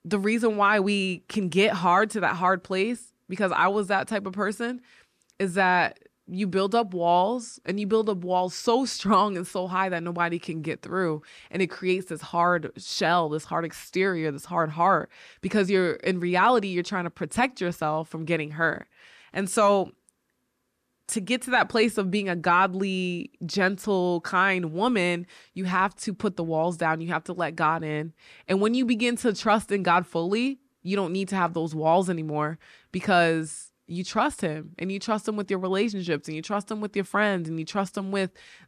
the reason why we can get hard to that hard place, because I was that type of person, is that you build up walls and you build up walls so strong and so high that nobody can get through. And it creates this hard shell, this hard exterior, this hard heart, because you're in reality, you're trying to protect yourself from getting hurt. And so, to get to that place of being a godly, gentle, kind woman, you have to put the walls down. You have to let God in. And when you begin to trust in God fully, you don't need to have those walls anymore because you trust Him and you trust Him with your relationships and you trust Him with your friends and you trust Him with